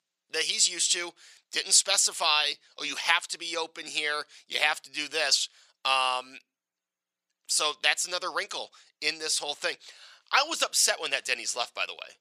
that he's used to didn't specify. Oh, you have to be open here. You have to do this. Um, so that's another wrinkle in this whole thing. I was upset when that Denny's left, by the way.